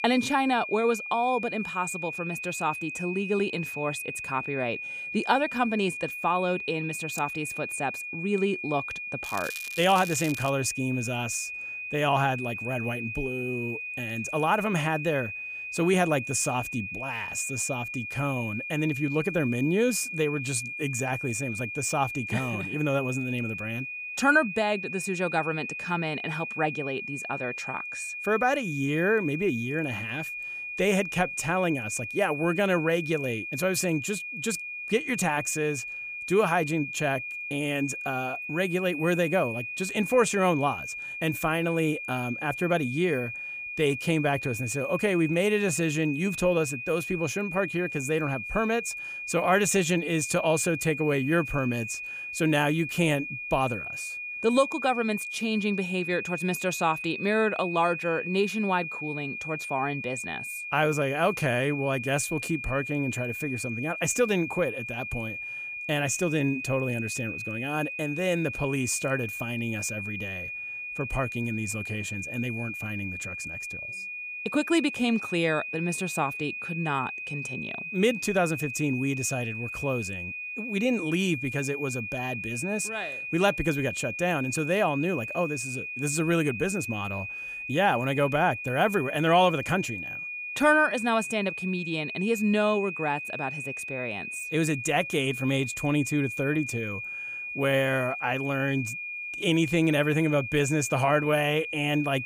And in China, where it was all but impossible for Mr. Softy to legally enforce its copyright, the other companies that followed in Mr. Softy's footsteps really looked the part. They all had the same color scheme as us. They all had like red, white, and blue, and a lot of them had their. So we had like the Softy Blast, the Softy Cone, and then if you look at their menus, they were just exactly the same. It was like the Softy Cone, even though that wasn't the name of the brand. Turner begged the Suzhou government to come in and help regulate these other trucks for about a year, maybe a year and a half. They had kept telling us, like, "Yeah, we're going to regulate," and so I was saying, "Just, just get your taxes." Do a hygiene check and uh, regulate where they go. Like, just enforce your own laws. And finally, um, after about a year, they came back to us and they said, okay, we've made a decision. You've told us that those people shouldn't park here because they don't have permits. So, our decision is to also take away your permits. So now you can't bother us. The local government's changing behavior towards Mr. Softy mirrored a larger nationwide cooling towards foreign business. I was like, okay, well, I guess we'll keep parking and try to figure something out. I still didn't quit at that point and i still didn't totally understand what was going on and then the police started finding us every day for parking in these locations and they weren't finding the trucks next to us. it quickly became clear that mr softy could not continue mid-2015 we decided we're closing we didn't leave because it was a bad business right we left because we got shut down and so they all knew like oh this is a this is a really good business model yeah when i go back they're everywhere and they're all over the country now. Turner is now a stand-up comedian, and he has no regrets about his experience. It was a decade from age 22 to 32, where I learned anything and everything about business the hard way and